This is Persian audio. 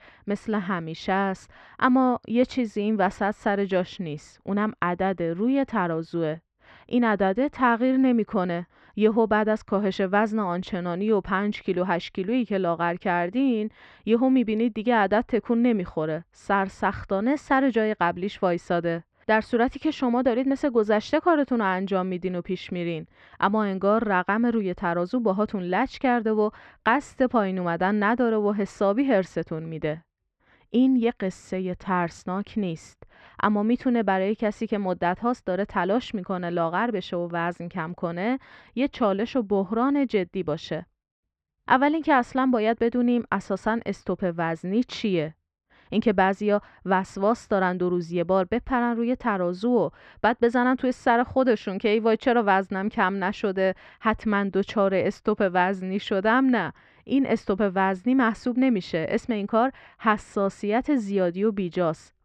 مثل همیشه است، اما یه چیزی این وسط سر جاش نیست، اونم عدد روی ترازوه. این عدده تغییر نمیکنه یهو بعد از کاهش وزن آنچنانی و 5 کیلو 8 کیلویی که لاغر کردین یهو میبینید دیگه عدد تکون نمیخوره سرسختانه سر جای قبلیش وایساده در صورتی که شما دارید مثل گذشته کارتون رو انجام میدین و پیش میرین اما انگار رقم روی ترازو باهاتون لچ کرده و قصد پایین اومدن نداره و حسابی هرستون میده این یه قصه ترسناک نیست، اما میتونه برای کسی که مدت هاست داره تلاش میکنه لاغر بشه و وزن کم کنه، یه چالش و بحران جدی باشه. اولین که اصلاً باید بدونیم اساساً استوپ وزنی چیه؟ اینکه بعضیا وسواس دارن دو روز یه بار بپرن روی ترازو و بعد بزنن توی سر خودشون که ای وای چرا وزنم کم نشده حتما دو چهار استوپ وزنی شدم نه این استوپ وزنی محسوب نمیشه اسم این کار حساسیت زیادی و بیجاس